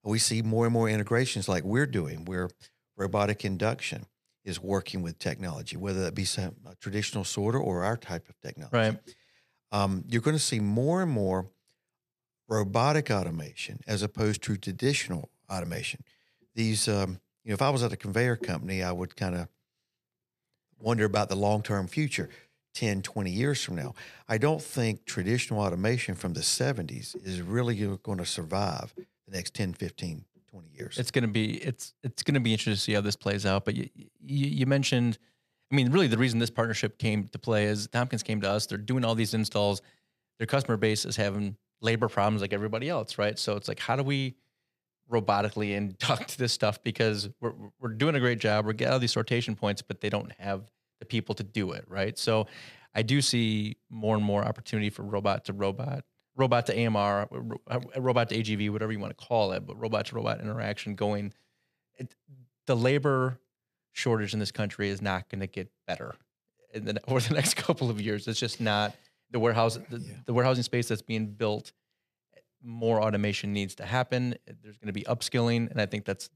we see more and more integrations like we're doing. Where robotic induction is working with technology, whether that be some, a traditional sorter or our type of technology. Right. Um, you're going to see more and more robotic automation as opposed to traditional automation, these, um, you know, if I was at a conveyor company, I would kind of wonder about the long-term future 10, 20 years from now. I don't think traditional automation from the seventies is really going to survive the next 10, 15, 20 years. It's going to be, it's, it's going to be interesting to see how this plays out. But you, you, you mentioned, I mean, really the reason this partnership came to play is Tompkins came to us. They're doing all these installs. Their customer base is having labor problems like everybody else. Right. So it's like, how do we, Robotically and to this stuff because we're we're doing a great job. We're getting all these sortation points, but they don't have the people to do it right. So, I do see more and more opportunity for robot to robot, robot to AMR, robot to AGV, whatever you want to call it. But robot to robot interaction going. It, the labor shortage in this country is not going to get better in the, over the next couple of years. It's just not the warehouse, the, yeah. the warehousing space that's being built. More automation needs to happen. There's going to be upskilling, and I think that's